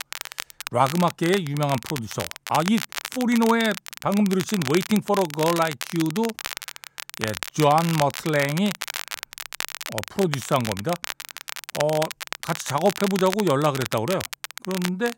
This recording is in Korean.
라그마계의 유명한 프로듀서. 아, 이포리노의 방금 들으신 Waiting for a Girl Like You도, 예, 존 머틀랭이, 어, 프로듀스한 겁니다. 어, 같이 작업해보자고 연락을 했다고 그래요. 그런데,